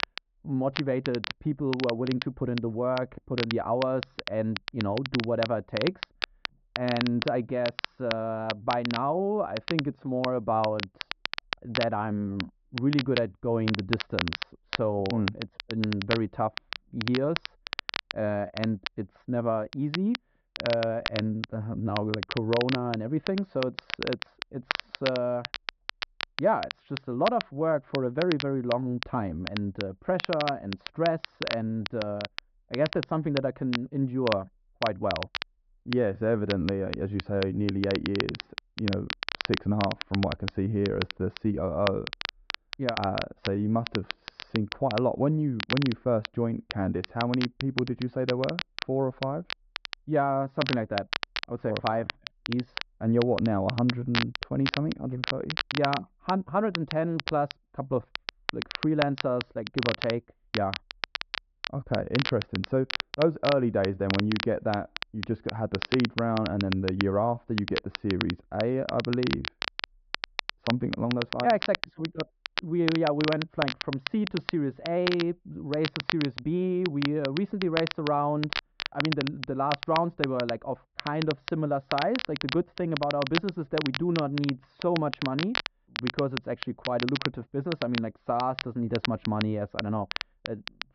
motivated people who are willing to put in the work put in the hours and you know do whatever it takes and i guess uh, by now i think it's more about that i'm really good at going the distance so mm. it's been very tough years uh, and it's never easy uh, and uh, now like corona and everything so it's it's it's uh, yeah it's just a lot of work for a very very long time and uh, pressure and stress and uh, i guess that's something that i can endure quite well yes evidently as you say nearly eight years you know six and a half from what i can see here as the coo yeah. Uh, so you must have seen quite a lot when you when you first joined, Candice. How many people did you say there were? Four or five? Yeah, something like that. I would say five. Is and you're what now? One hundred and twenty something, one hundred and thirty? Yeah, hun- one hundred and ten plus a couple of like freelancers, like give or take. Yeah. Okay. Interesting. So those early days, then, when you get that, you just got, had the seed round, and then the year after, you get the Series A, I believe. Something along those lines. Yeah. Exactly. So we got we yeah we went like from c to series a raced to series b we uh, recently raced around i mean the the last rounds they were like of kind of similar size like the good thing about our business is that we do not need so much money because it's actually quite a lucrative business i mean like saas doesn't need as much money as i don't know uh,